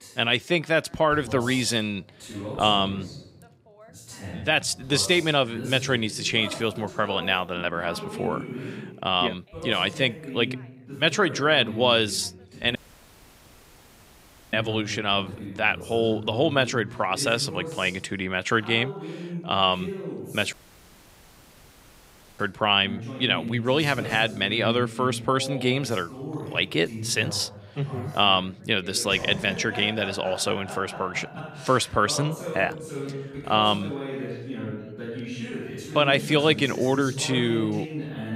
And I think that's part of the reason um, that's the statement of Metroid needs to change feels more prevalent now than it ever has before. Um, yeah. You know, I think like Metroid Dread was an evolution of that whole the whole metroid process of like playing a 2D metroid game um metroid prime you know we really haven't had many other first person games that are like it since mm-hmm. um you know this like adventure game that is also in first person first person yeah um but i feel like in order to